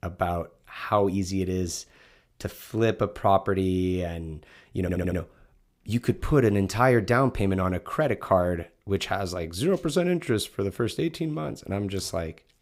about how easy it is to flip a property, and, you know, you could put an entire down payment on a credit card. Which has like zero percent interest for the first 18 months. And I'm just like,